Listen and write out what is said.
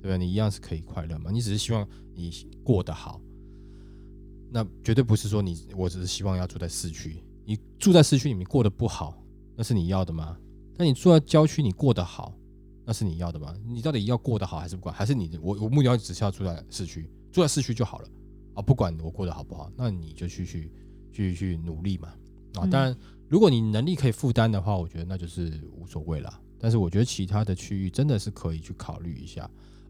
对不对？你一样是可以快乐嘛。你只是希望你过得好，那绝对不是说你，我只是希望要住在市区。你住在市区，里面过得不好，那是你要的吗？但你住在郊区，你过得好，那是你要的吗？你到底要过得好还是不管？还是你的我，我目标只是要住在市区，住在市区就好了啊！不管我过得好不好，那你就去去去去努力嘛啊！当然，如果你能力可以负担的话，我觉得那就是无所谓了。但是我觉得其他的区域真的是可以去考虑一下。